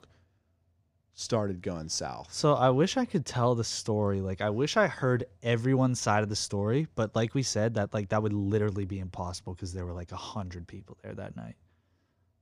started going south so i wish i could tell the story like i wish i heard everyone's side of the story but like we said that like that would literally be impossible because there were like a hundred people there that night